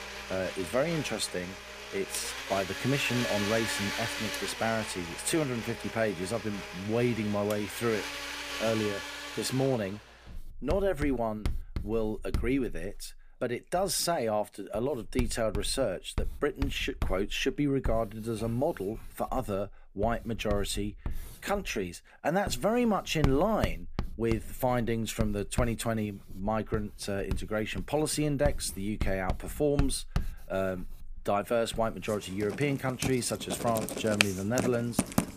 uh, is very interesting. It's by the Commission on Race and Ethnic Disparities. It's 250 pages. I've been wading my way through it earlier this morning. Not everyone will agree with it. But it does say, after a lot of detailed research, that Britain, should, quote, should be regarded as a model for other white-majority countries. And that's very much in line with findings from the 2020 Migrant uh, Integration Policy Index. The UK outperforms um, diverse white-majority European countries, such as France, Germany and the Netherlands.